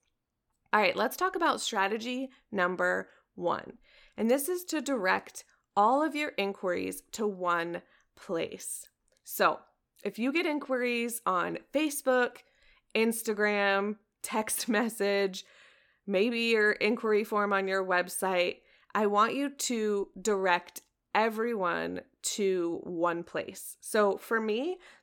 All right, let's talk about strategy number one. And this is to direct. All of your inquiries to one place. So if you get inquiries on Facebook, Instagram, text message, maybe your inquiry form on your website, I want you to direct everyone to one place. So for me,